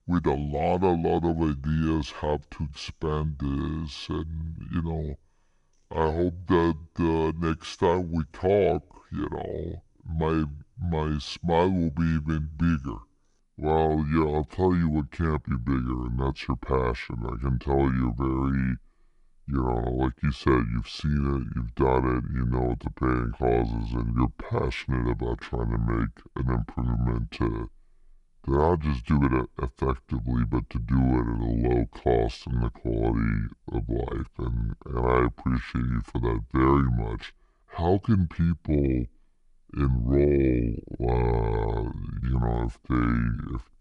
with a lot, a lot of ideas how to expand this. And, you know, I hope that uh, next time we talk, you know, my, my smile will be even bigger. Well, yeah, I'll tell you what can't be bigger, and that's your passion. I can tell you're very, you know, like you said, you've seen it, you've done it, you know what the pain causes, and you're passionate about trying to make an improvement to, to not just do it effectively, but to do it at a low cost and the quality of life. And, and I appreciate you for that very much. How can people enroll uh, you know, if they if,